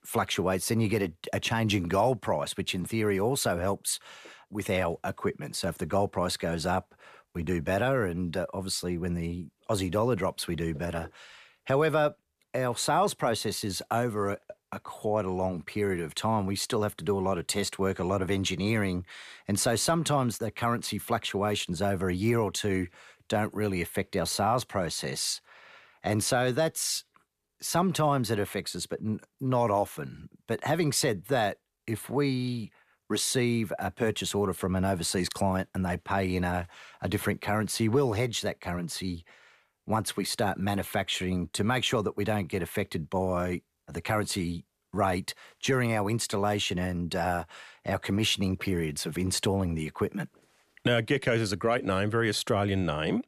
fluctuates, then you get a, a change in gold price, which, in theory, also helps with our equipment. so if the gold price goes up, we do better. and uh, obviously when the aussie dollar drops, we do better. however, our sales process is over a, a quite a long period of time. we still have to do a lot of test work, a lot of engineering. and so sometimes the currency fluctuations over a year or two don't really affect our sales process. and so that's sometimes it affects us, but n- not often. but having said that, if we Receive a purchase order from an overseas client and they pay in a, a different currency. We'll hedge that currency once we start manufacturing to make sure that we don't get affected by the currency rate during our installation and uh, our commissioning periods of installing the equipment. Now, Geckos is a great name, very Australian name.